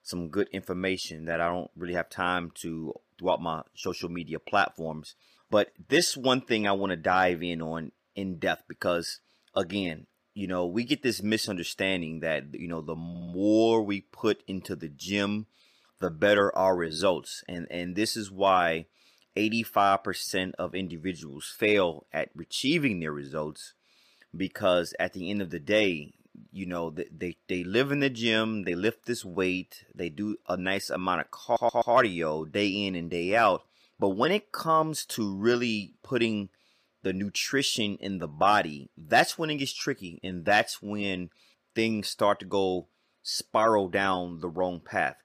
some good information that I don't really have time to throughout my social media platforms. But this one thing I want to dive in on in depth because, again, you know, we get this misunderstanding that you know, the more we put into the gym, the better our results. And and this is why 85% of individuals fail at achieving their results because, at the end of the day, you know they they live in the gym they lift this weight they do a nice amount of cardio day in and day out but when it comes to really putting the nutrition in the body that's when it gets tricky and that's when things start to go spiral down the wrong path